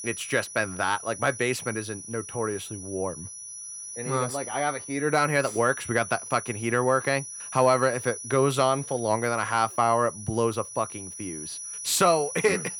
it's just been that like my basement isn't notoriously warm and was like I have a heater down here that works we got that fucking heater working however if it goes on for longer than a half hour it blows a fucking fuse so it